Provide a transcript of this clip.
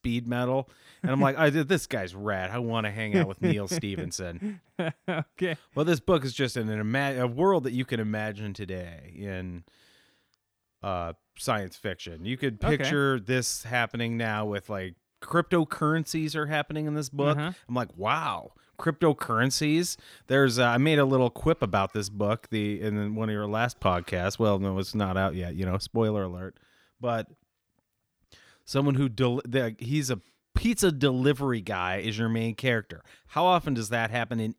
metal, and I'm like, oh, this guy's rad. I want to hang out with Neil Stevenson. okay. Well, this book is just in an ima- a world that you can imagine today in uh science fiction. You could picture okay. this happening now with like. Cryptocurrencies are happening in this book. Uh I'm like, wow, cryptocurrencies. There's, uh, I made a little quip about this book the in one of your last podcasts. Well, no, it's not out yet. You know, spoiler alert. But someone who he's a pizza delivery guy is your main character. How often does that happen in